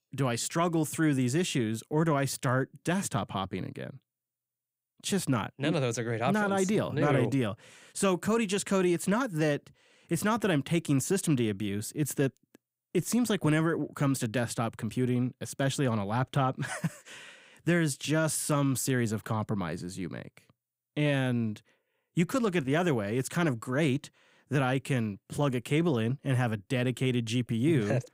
Do I struggle through these issues, or do I start desktop hopping again? Just not. None it, of those are great options. Not ideal. No. Not ideal. So Cody, just Cody. It's not that. It's not that I'm taking system D abuse. It's that. It seems like whenever it comes to desktop computing, especially on a laptop, there's just some series of compromises you make. And you could look at it the other way. It's kind of great that I can plug a cable in and have a dedicated GPU. That's